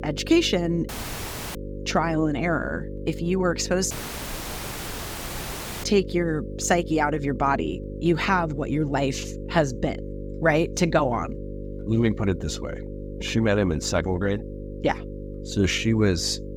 education trial and error if you were exposed to take your psyche out of your body you have what your life has been right to go on let me put it this way she met him in second grade yeah so she was